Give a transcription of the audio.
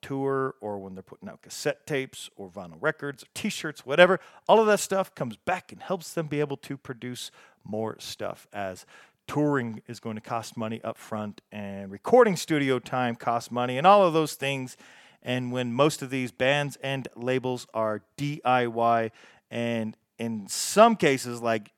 tour or when they're putting out cassette tapes or vinyl records or t shirts, whatever, all of that stuff comes back and helps them be able to produce more stuff. As touring is going to cost money up front and recording studio time costs money and all of those things. And when most of these bands and labels are DIY, and in some cases, like